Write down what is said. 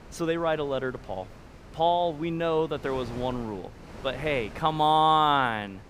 So they write a letter to Paul. Paul, we know that there was one rule, but hey, come on.